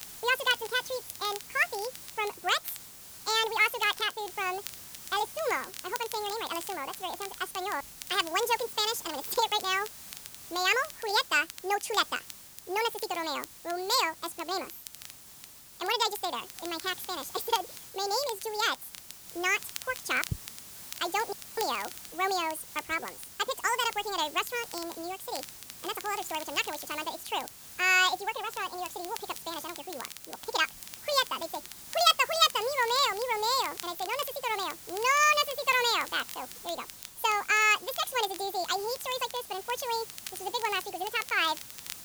We also got some cat treats and coffee from Brett. And we also got cat food from Elisumo. I hope I'm saying your name right, Elisumo. That's very, it sounds Espanol. I have one joke in Spanish and I'm going to say it right now. Me amo Julieta, no chuleta. No necesito Romeo. Romeo es problemas. And what did I just say there in my hack Spanish? I said, My name is Juliet, not pork chop. I don't need Romeo. Romeos are problems. I picked all of that up working at a restaurant in New York City. And that's a whole other story, which I'm not going to waste your time on, but it's true. Uh, if you work in a restaurant in New York City, you will pick up Spanish. I don't care who you are, you will pick it up. Julieta, they'd say, Julieta, Julieta, mi Romeo, mi Romeo. And I'd say, no necesito Romeo, no necesito Romeo. Back. So there you go. So uh, this next one is a doozy. I hate stories like this, but unfortunately, this was a big one last week, it was in the top five.